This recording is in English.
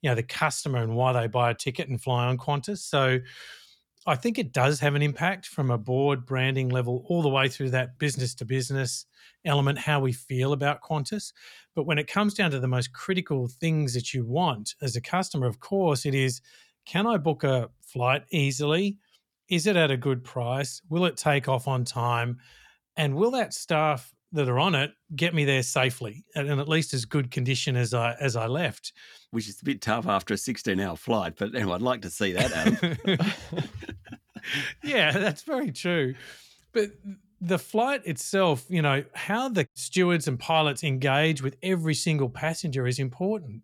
you know the customer and why they buy a ticket and fly on Qantas. So. I think it does have an impact from a board branding level all the way through that business to business element, how we feel about Qantas. But when it comes down to the most critical things that you want as a customer, of course, it is can I book a flight easily? Is it at a good price? Will it take off on time? And will that staff that are on it get me there safely and at least as good condition as I as I left? Which is a bit tough after a 16 hour flight, but anyway, I'd like to see that, Adam. yeah, that's very true. But the flight itself, you know, how the stewards and pilots engage with every single passenger is important.